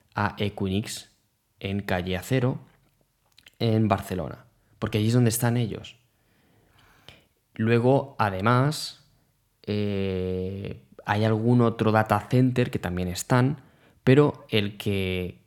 a Equinix. En calle Acero, en Barcelona, porque allí es donde están ellos. Luego, además, eh, hay algún otro data center que también están, pero el que